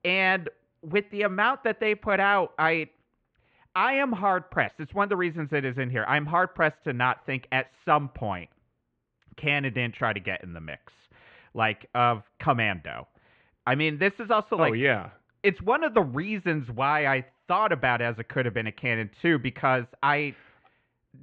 and with the amount that they put out, I I am hard pressed. It's one of the reasons it is in here. I'm hard pressed to not think at some point, Cannon didn't try to get in the mix, like of Commando. I mean, this is also like, oh, yeah. It's one of the reasons why I thought about it as it could have been a canon, too, because I